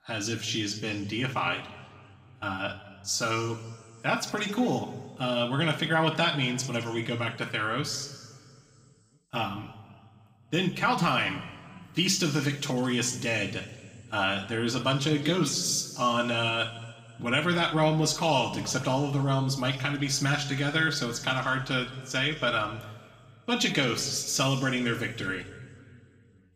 as if she has been deified. Uh, so that's pretty cool. Uh, we're gonna figure out what that means whenever we go back to Theros. Um, then Kaldheim, Feast of the Victorious Dead. Uh, there's a bunch of ghosts on uh whatever that realm was called. Except all of the realms might kind of be smashed together, so it's kind of hard to say. But um, bunch of ghosts celebrating their victory.